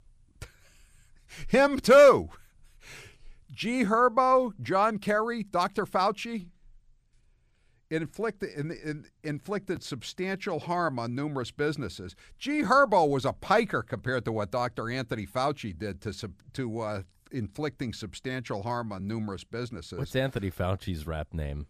Him too. G. Herbo, John Kerry, Doctor Fauci inflicted in, in, inflicted substantial harm on numerous businesses. G. Herbo was a piker compared to what Doctor Anthony Fauci did to to uh, inflicting substantial harm on numerous businesses. What's Anthony Fauci's rap name?